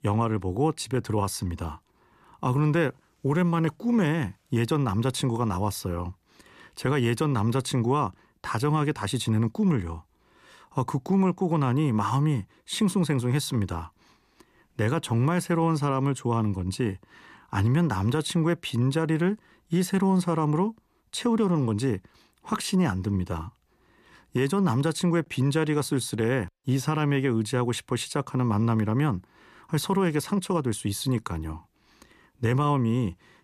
영화를 보고 집에 들어왔습니다. 아, 그런데 오랜만에 꿈에 예전 남자친구가 나왔어요. 제가 예전 남자친구와 다정하게 다시 지내는 꿈을요. 그 꿈을 꾸고 나니 마음이 싱숭생숭했습니다. 내가 정말 새로운 사람을 좋아하는 건지 아니면 남자친구의 빈 자리를 이 새로운 사람으로 채우려는 건지 확신이 안 듭니다. 예전 남자친구의 빈 자리가 쓸쓸해 이 사람에게 의지하고 싶어 시작하는 만남이라면 서로에게 상처가 될수 있으니까요. 내 마음이